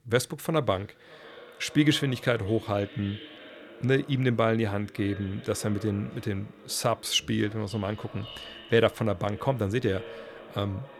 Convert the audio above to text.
Westbrook von der Bank. Spielgeschwindigkeit hochhalten. Ihm den Ball in die Hand geben, dass er mit den, mit den Subs spielt. Wenn wir uns nochmal angucken, wer da von der Bank kommt, dann seht ihr du ähm,